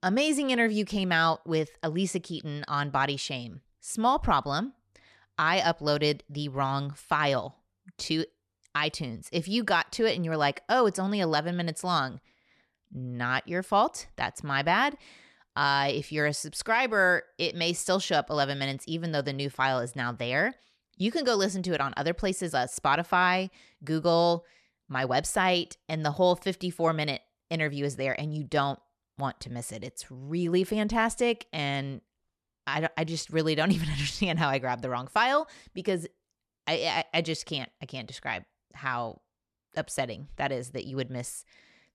amazing interview came out with Elisa Keaton on body shame. Small problem, I uploaded the wrong file to iTunes. If you got to it and you're like, "Oh, it's only 11 minutes long," not your fault. That's my bad. Uh, if you're a subscriber, it may still show up 11 minutes, even though the new file is now there. You can go listen to it on other places, uh, Spotify, Google, my website, and the whole 54 minute interview is there. And you don't want to miss it. It's really fantastic, and I, don't, I just really don't even understand how I grabbed the wrong file because I, I I just can't I can't describe how upsetting that is that you would miss